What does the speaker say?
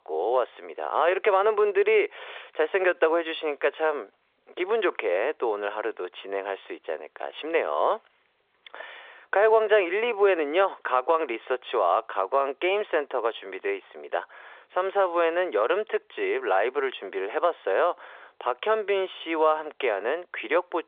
왔습니다. 아 이렇게 많은 분들이 잘 생겼다고 해주시니까 참 기분 좋게 또 오늘 하루도 진행할 수 있지 않을까 싶네요. 가요광장 1, 2부에는요 가광 리서치와 가광 게임 센터가 준비되어 있습니다. 3, 4부에는 여름 특집 라이브를 준비를 해봤어요. 박현빈 씨와 함께하는 귀력